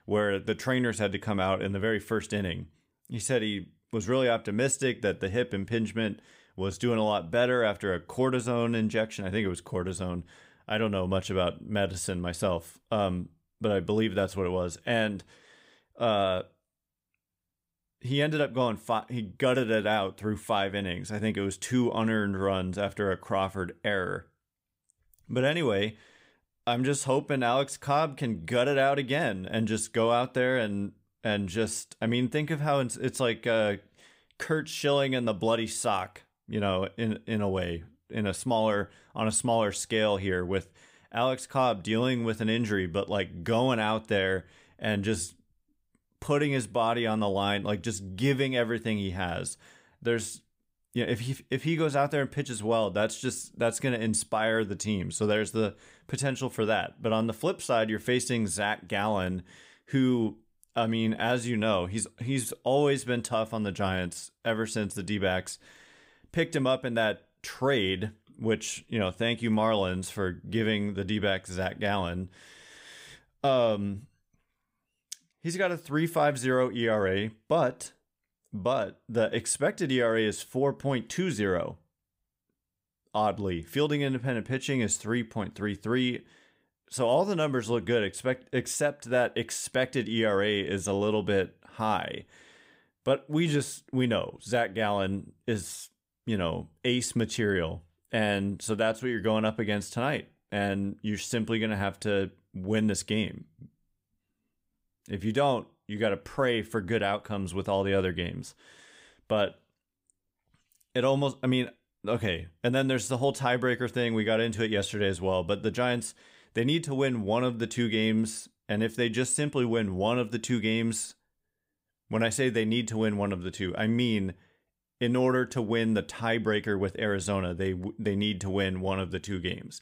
where the trainers had to come out in the very first inning. He said he was really optimistic that the hip impingement was doing a lot better after a cortisone injection. I think it was cortisone. I don't know much about medicine myself, um, but I believe that's what it was. And uh, he ended up going, fi- he gutted it out through five innings. I think it was two unearned runs after a Crawford error. But anyway, I'm just hoping Alex Cobb can gut it out again and just go out there and and just I mean think of how it's, it's like Kurt uh, Schilling and the bloody sock, you know, in in a way, in a smaller on a smaller scale here with Alex Cobb dealing with an injury, but like going out there and just putting his body on the line, like just giving everything he has. There's if he if he goes out there and pitches well, that's just that's gonna inspire the team. So there's the potential for that. But on the flip side, you're facing Zach Gallon, who, I mean, as you know, he's he's always been tough on the Giants ever since the D-Backs picked him up in that trade, which you know, thank you, Marlins, for giving the D-Backs Zach Gallon. Um, he's got a three five zero ERA, but but the expected era is 4.20 oddly fielding independent pitching is 3.33 so all the numbers look good expect, except that expected era is a little bit high but we just we know zach gallen is you know ace material and so that's what you're going up against tonight and you're simply going to have to win this game if you don't you got to pray for good outcomes with all the other games but it almost i mean okay and then there's the whole tiebreaker thing we got into it yesterday as well but the giants they need to win one of the two games and if they just simply win one of the two games when i say they need to win one of the two i mean in order to win the tiebreaker with arizona they they need to win one of the two games